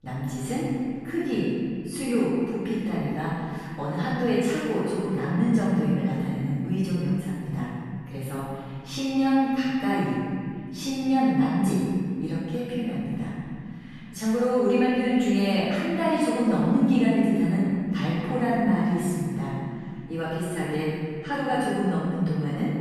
남짓은 크기. 수요, 부피 따위가 어느 한도에 차고 조금 남는 정도임을 나타내는 의존 명사입니다. 그래서 10년 가까이, 10년 남짓, 이렇게 표현합니다. 참고로 우리말 표현 중에 한 달이 조금 넘는 기간을 뜻하는 달포란 말이 있습니다. 이와 비슷하게 하루가 조금 넘는 동안은